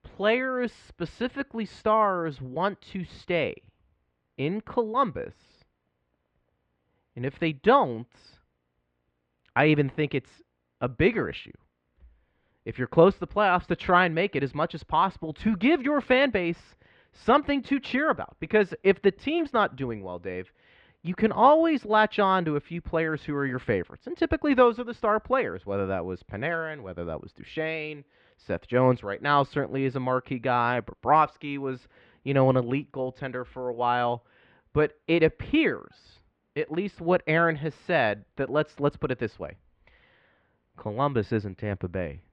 players, specifically stars, want to stay in Columbus? And if they don't, I even think it's a bigger issue. If you're close to the playoffs to try and make it as much as possible to give your fan base something to cheer about. Because if the team's not doing well, Dave, you can always latch on to a few players who are your favorites. And typically those are the star players, whether that was Panarin, whether that was Duchesne, Seth Jones right now certainly is a marquee guy. Bobrovsky was, you know, an elite goaltender for a while. But it appears at least what Aaron has said, that let's, let's put it this way. Columbus isn't Tampa Bay